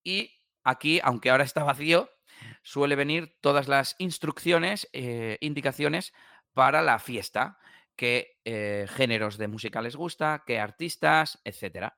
y. Aquí, aunque ahora está vacío, suele venir todas las instrucciones, eh, indicaciones para la fiesta, qué eh, géneros de música les gusta, qué artistas, etcétera.